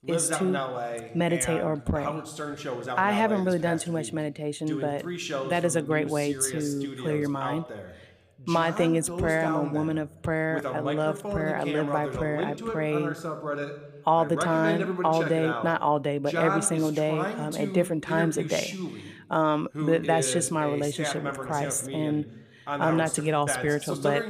is to meditate or pray i haven't really done too much meditation but that is a great way to clear your mind my thing is prayer i'm a woman of prayer i love prayer i live by prayer i pray all the time all day not all day but every single day um, at different times of day um, but that's just my relationship with christ and um, not to get all spiritual but